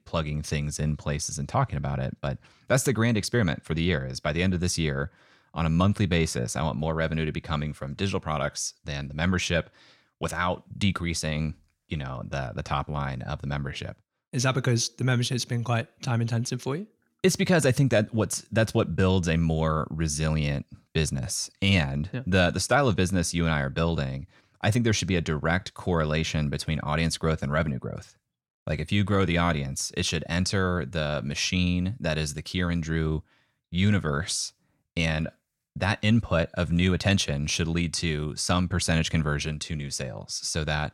plugging things in places and talking about it but that's the grand experiment for the year is by the end of this year on a monthly basis i want more revenue to be coming from digital products than the membership without decreasing you know the the top line of the membership is that because the membership has been quite time intensive for you it's because i think that what's that's what builds a more resilient business and yeah. the the style of business you and i are building i think there should be a direct correlation between audience growth and revenue growth like if you grow the audience it should enter the machine that is the kieran drew universe and that input of new attention should lead to some percentage conversion to new sales so that